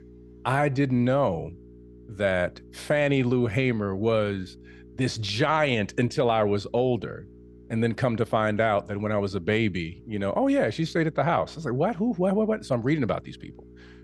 I didn't know. That Fannie Lou Hamer was this giant until I was older, and then come to find out that when I was a baby, you know, oh yeah, she stayed at the house. I was like, what? Who? What? What? what? So I'm reading about these people.